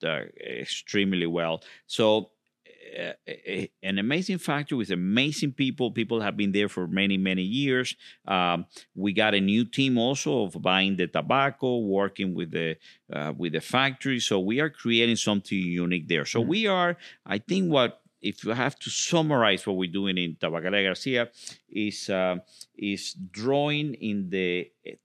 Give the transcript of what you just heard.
extremely well. So. Uh, an amazing factory with amazing people people have been there for many many years um, we got a new team also of buying the tobacco working with the uh, with the factory so we are creating something unique there so mm. we are i think what if you have to summarize what we're doing in tabacalera garcia is uh, is drawing in the